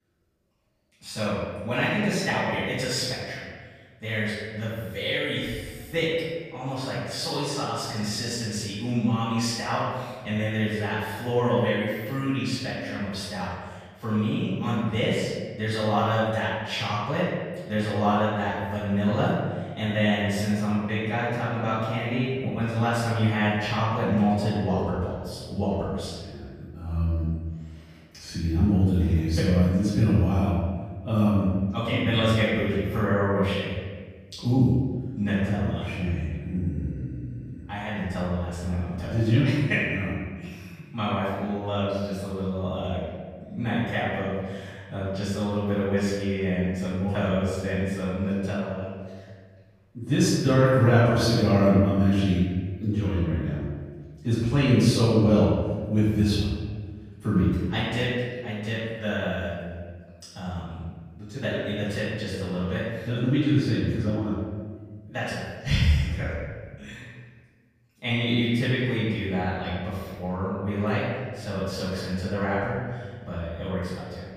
So when I think of stout beer, it's a spectrum. There's the very thick. Almost like soy sauce consistency, umami stout. And then there's that floral, very fruity spectrum of stout. For me, on this, there's a lot of that chocolate. There's a lot of that vanilla. And then, since I'm a big guy talking about candy, when's the last time you had chocolate malted whopper balls, whoppers? Man, um, see, I'm older than you, so it's been a while. Um, okay, then let's get bougie. Ferrero Rocher. Ooh. Nutella. Hmm. I had Nutella last night on toast did you yeah my wife loves just a little uh nightcap of of just a little bit of whiskey and some Boy. toast and some Nutella this dark wrapper cigar I'm, I'm actually enjoying right now is playing so well with this one for me I dipped I dipped the um the tip, the, the tip just yeah. a little bit let me do the same because I want to that's enough okay. and you, you typically do that like before we light so it soaks into the wrapper but it works out too